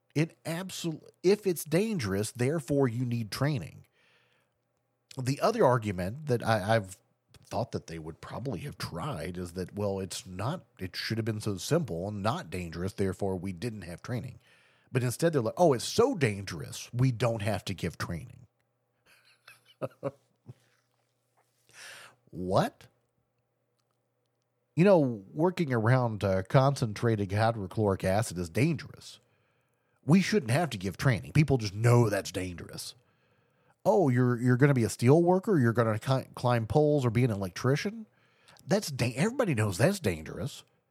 It absolutely, if it's dangerous, therefore you need training. The other argument that I, I've thought that they would probably have tried is that, well, it's not, it should have been so simple and not dangerous, therefore we didn't have training. But instead they're like, oh, it's so dangerous, we don't have to give training. what? You know, working around uh, concentrated hydrochloric acid is dangerous. We shouldn't have to give training. People just know that's dangerous. Oh, you're, you're going to be a steel worker, you're going to c- climb poles or be an electrician. That's da- Everybody knows that's dangerous.